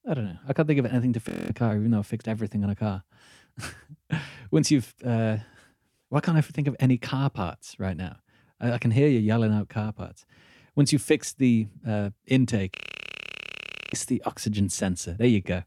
i don't know i can't think of anything to fix a car even though i've fixed everything on a car once you've uh, why well, can't i think of any car parts right now I, I can hear you yelling out car parts once you fix the uh, intake replace the oxygen sensor there you go i